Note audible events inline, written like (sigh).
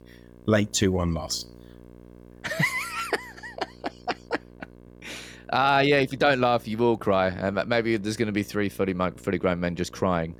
late two-one loss. (laughs) Ah, uh, yeah. If you don't laugh, you will cry, and um, maybe there's going to be three fully m- fully grown men just crying